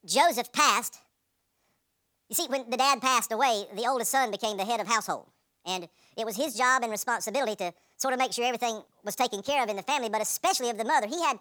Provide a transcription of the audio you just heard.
Joseph passed, you see, when the dad passed away, the oldest son became the head of household. And it was his job and responsibility to sort of make sure everything was taken care of in the family, but especially of the mother. He had,